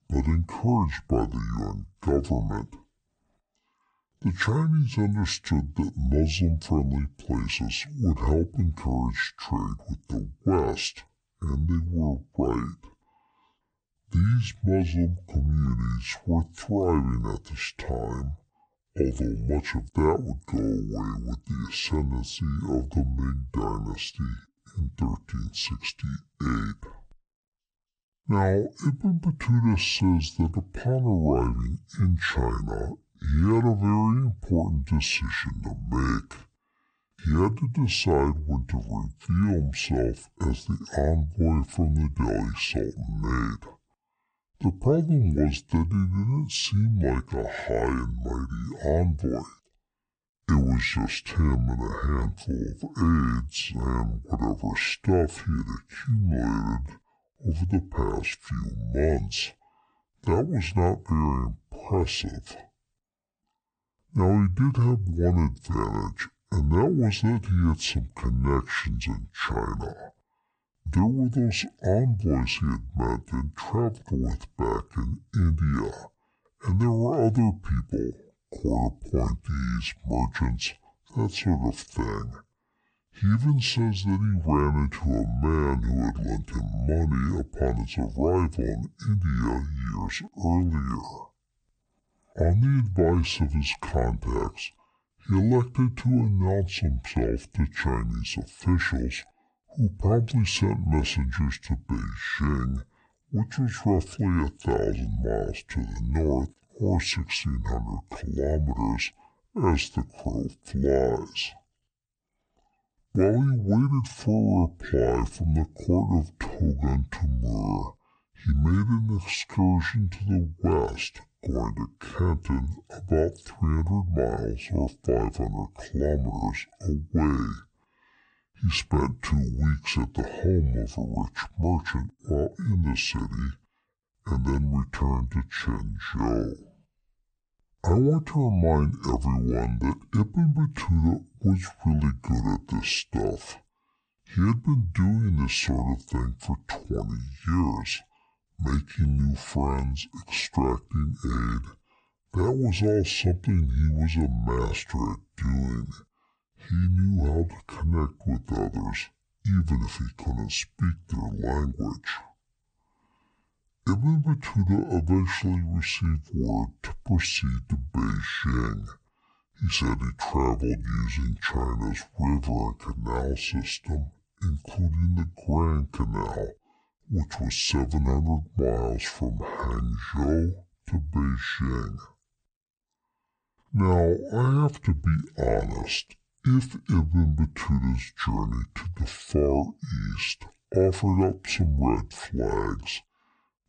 but encouraged by the UN government. The Chinese understood that Muslim friendly places would help encourage trade with the West, and they were right. These Muslim communities were thriving at this time, although much of that would go away with the ascendancy of the Ming dynasty in 1368. Now, Ibn Battuta says that upon arriving in China, he had a very important decision to make. He had to decide when to reveal himself as the envoy from the Delhi Sultanate. The problem was that he didn't seem like a high and mighty envoy. It was just him and a handful of aides and whatever stuff he had accumulated over the past few months. That was not very impressive. Now, he did have one advantage, and that was that he had some connections in China. There were those envoys he had met and traveled with back in India, and there were other people court appointees, merchants, that sort of thing. He even says that he ran into a man who had lent him money upon his arrival in India years earlier. On the advice of his contacts, he elected to announce himself to Chinese officials. Who promptly sent messengers to Beijing, which was roughly a thousand miles to the north, or sixteen hundred kilometers, as the crow flies. While he waited for a reply from the court of Togun Tumur, he made an excursion to the west, going to Canton, about three hundred miles, or five hundred kilometers, away. He spent two weeks at the home of a rich merchant while in the city, and then returned to Chenzhou. I want to remind everyone that Ibn Batuta was really good at this stuff. He had been doing this sort of thing for twenty years. Making new friends, extracting aid, that was all something he was a master at doing. He knew how to connect with others, even if he couldn't speak their language. Ibn Battuta eventually received word to proceed to Beijing. He said he traveled using China's river and canal system, including the Grand Canal, which was 700 miles from Hangzhou to Beijing. Now, I have to be honest. If Ibn Battuta's journey to the Far East offered up some red flags,